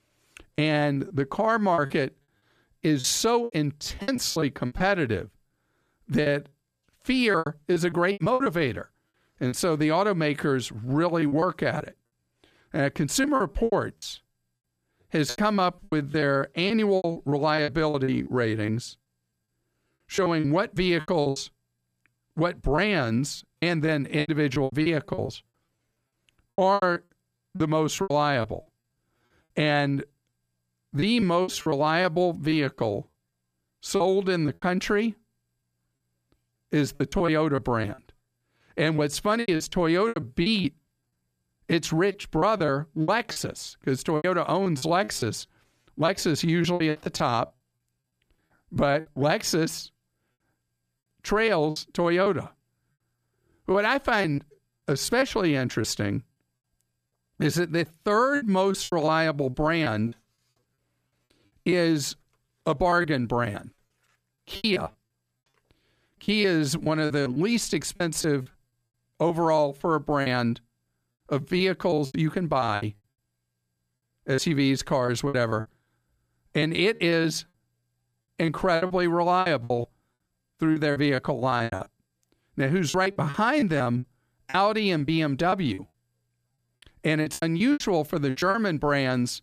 And the car market is so intensely competitive that fear is a great motivator. And so the automakers really work at it. And Consumer Reports has come up with their annual reliability ratings showing what vehicles. What brands and then individual vehicles are the most reliable? And the most reliable vehicle sold in the country is the Toyota brand. And what's funny is Toyota beat its rich brother, Lexus, because Toyota owns Lexus. Lexus usually at the top, but Lexus. Trails Toyota. But what I find especially interesting is that the third most reliable brand is a bargain brand, Kia. Kia is one of the least expensive overall for a brand of vehicles you can buy SUVs, cars, whatever. And it is incredibly reliable through their vehicle lineup. Now who's right behind them, Audi and BMW. And it's unusual for the German brands